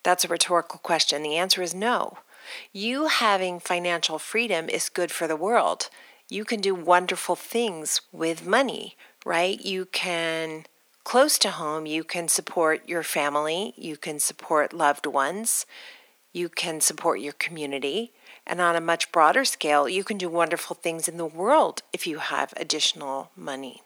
That's a rhetorical question. The answer is no. You having financial freedom is good for the world. You can do wonderful things with money, right? You can close to home, you can support your family, you can support loved ones, you can support your community. And on a much broader scale, you can do wonderful things in the world if you have additional money.